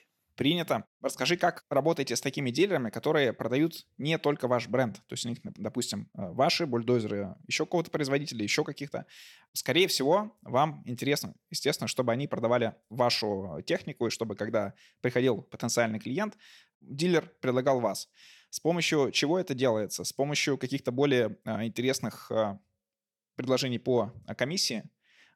Принято. Расскажи, как работаете с такими дилерами, которые продают не только ваш бренд, то есть допустим, ваши бульдозеры, еще кого то производителя, еще каких-то. Скорее всего, вам интересно, естественно, чтобы они продавали вашу технику и чтобы, когда приходил потенциальный клиент, дилер предлагал вас. С помощью чего это делается? С помощью каких-то более интересных предложений по комиссии,